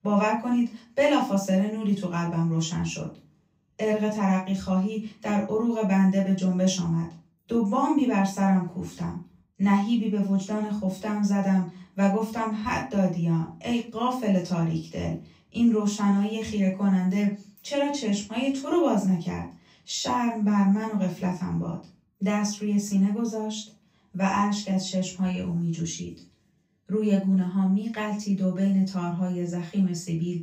باور کنید بلافاصله نوری تو قلبم روشن شد. عرق ترقی خواهی در عروق بنده به جنبش آمد. دو بامبی بر سرم کوفتم. نهیبی به وجدان خفتم زدم و گفتم حد دادیان ای قافل تاریک دل این روشنایی خیره کننده چرا چشمهای تو رو باز نکرد شرم بر من و قفلتم باد دست روی سینه گذاشت و اشک از چشمهای او میجوشید روی گونه ها می قلتید و بین تارهای زخیم سیبیل